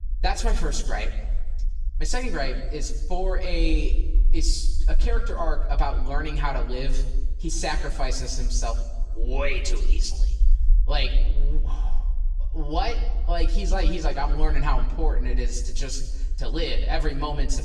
that's my first gripe. My second gripe is for a is a character arc about learning how to live he sacrifices himself way too easily like wh- what like he's like he's like i'm learning how important it is to just to live every moment's a